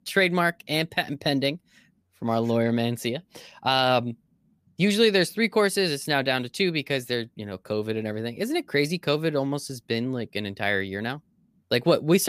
Trademark and patent pending from our lawyer man, see um, Usually there's three courses. It's now down to two because they're you know COVID and everything. Isn't it crazy? COVID almost has been like an entire year now. Like what we